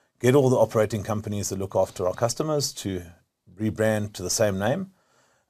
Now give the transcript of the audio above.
get all the operating companies that look after our customers to rebrand to the same name.